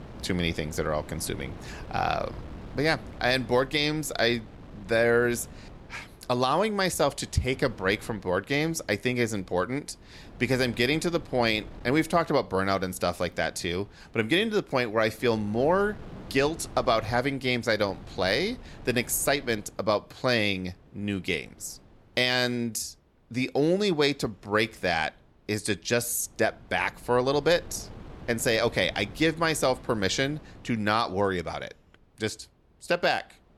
too many things that are all consuming. Uh, but yeah, and board games, I there's allowing myself to take a break from board games I think is important because I'm getting to the point and we've talked about burnout and stuff like that too, but I'm getting to the point where I feel more guilt about having games I don't play than excitement about playing new games. And the only way to break that is to just step back for a little bit and say, okay, I give myself permission to not worry about it. Just step back,